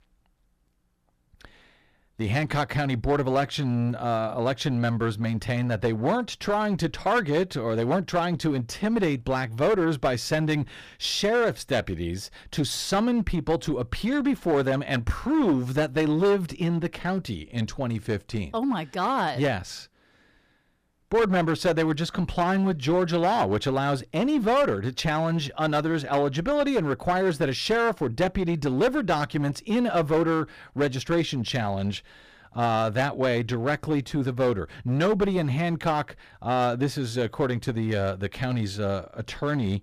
The Hancock County Board of Election uh, election members maintain that they weren't trying to target or they weren't trying to intimidate black voters by sending sheriff's deputies to summon people to appear before them and prove that they lived in the county in 2015. Oh my god. Yes. Board members said they were just complying with Georgia law, which allows any voter to challenge another's eligibility and requires that a sheriff or deputy deliver documents in a voter registration challenge uh, that way directly to the voter. Nobody in Hancock. Uh, this is according to the uh, the county's uh, attorney.